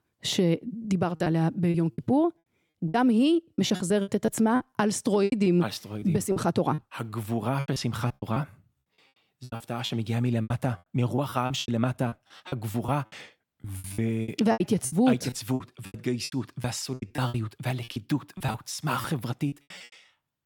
שדיברת עליה ביום כיפור, גם היא משחזרת את עצמה על סטרואידים בשמחת תורה. הגבורה של שמחת תורה, זו ההפתעה שמגיעה מלמטה, מרוח העם של למטה, הגבורה ו... וההתייצבות. ההתייצבות, וההתגייסות, והסולידריות, והלכידות, והעוצמה החברתית.